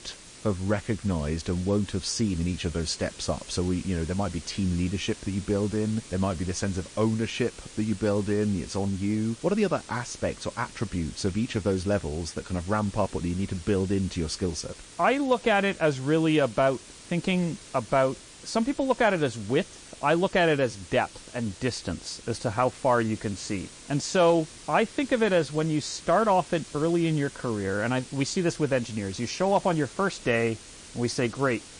have recognized and won't have seen in each of those steps up. So we you know, there might be team leadership that you build in, there might be the sense of ownership that you build in, it's on you. What are the other aspects or attributes of each of those levels that kind of ramp up what you need to build into your skill set? I look at it as really about thinking about some people look at it as width, I look at it as depth and distance, as to how far you can see. And so, I think of it as when you start off at early in your career and I, we see this with engineers. You show up on your first day and we say, "Great,